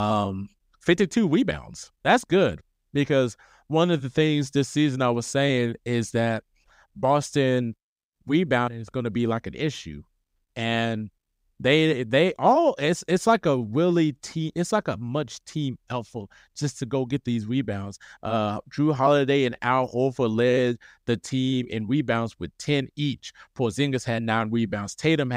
52 rebounds that's good because one of the things this season i was saying is that boston rebounding is going to be like an issue and they, they all it's it's like a really team it's like a much team helpful just to go get these rebounds. Uh Drew Holiday and Al Hofer led the team in rebounds with 10 each. Porzingis had nine rebounds, Tatum